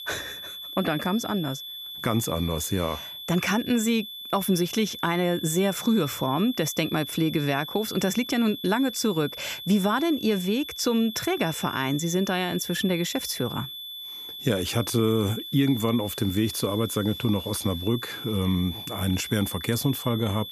Und dann kam es anders. Ganz anders, ja. Dann kannten Sie offensichtlich eine sehr frühe Form des Denkmalpflegewerkhofs. Und das liegt ja nun lange zurück. Wie war denn Ihr Weg zum Trägerverein? Sie sind da ja inzwischen der Geschäftsführer. Ja, ich hatte irgendwann auf dem Weg zur Arbeitsagentur nach Osnabrück äh, einen schweren Verkehrsunfall